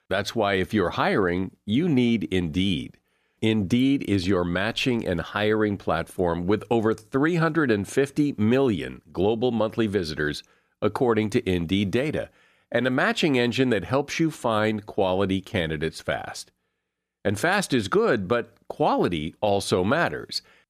that's why if you're hiring you need indeed indeed is your matching and hiring platform with over 350 million global monthly visitors according to indeed data and a matching engine that helps you find quality candidates fast and fast is good, but quality also matters.